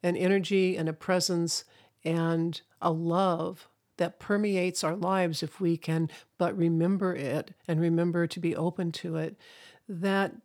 an energy and a presence and a love that permeates our lives if we can but remember it and remember to be open to it that